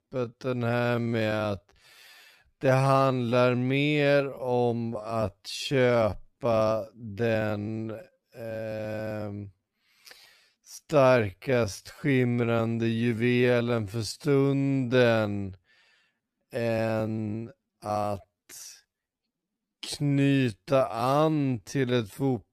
Den här med att det handlar mer om att köpa den eh, starkast skimrande juvelen för stunden än att knyta an till ett